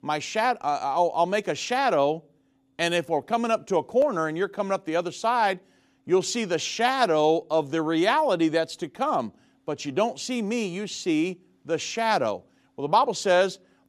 my shadow I'll make a shadow and if we're coming up to a corner and you're coming up the other side, You'll see the shadow of the reality that's to come, but you don't see me, you see the shadow. Well the Bible says